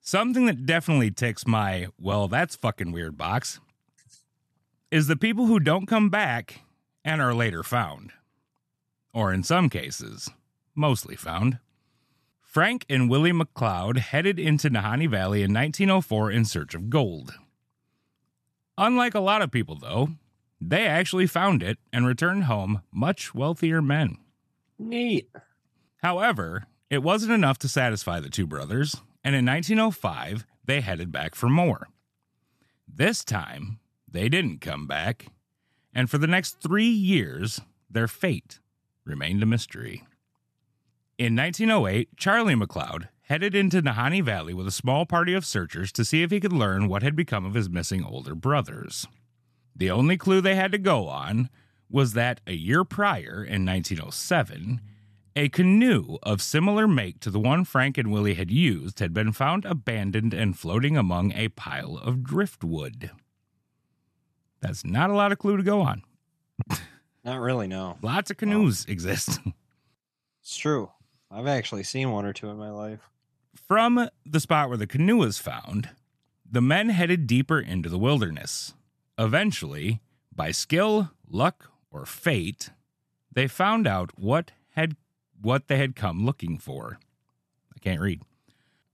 Something that definitely ticks my well, that's fucking weird box is the people who don't come back and are later found. Or in some cases, mostly found. Frank and Willie McLeod headed into Nahanni Valley in 1904 in search of gold. Unlike a lot of people, though, they actually found it and returned home much wealthier men. Neat. However, it wasn't enough to satisfy the two brothers. And in 1905, they headed back for more. This time, they didn't come back, and for the next three years, their fate remained a mystery. In 1908, Charlie McLeod headed into Nahanni Valley with a small party of searchers to see if he could learn what had become of his missing older brothers. The only clue they had to go on was that a year prior, in 1907, a canoe of similar make to the one frank and willie had used had been found abandoned and floating among a pile of driftwood. that's not a lot of clue to go on not really no lots of canoes well, exist it's true i've actually seen one or two in my life. from the spot where the canoe was found the men headed deeper into the wilderness eventually by skill luck or fate they found out what had. What they had come looking for. I can't read.